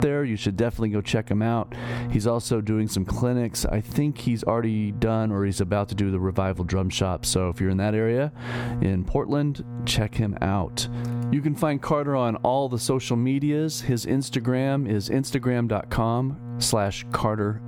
there, you should definitely go check him out. He's also doing some clinics. I think he's already done or he's about to do the Revival Drum Shop. So if you're in that area in Portland, check him out. You can find Carter on all the social medias. His Instagram is Instagram.com. Slash Carter